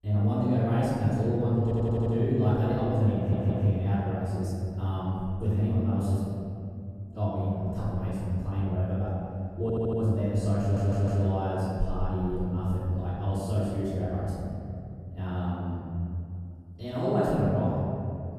And I wanted to go racing. That's all I wanted to do. Like I did, I wasn't even hanging out at the races um, with anyone. I was just, oh, you know, a couple of mates from McLean or whatever, but wasn't there to socialise or party or nothing. Like I was so serious about racing. Yeah. Um, and always went alright,